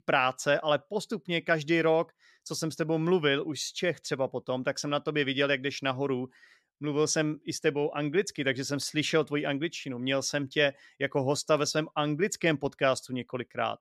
práce, ale postupně každý rok, co jsem s tebou mluvil, už z Čech třeba potom, tak jsem na tobě viděl, jak jdeš nahoru. Mluvil jsem i s tebou anglicky, takže jsem slyšel tvoji angličtinu. Měl jsem tě jako hosta ve svém anglickém podcastu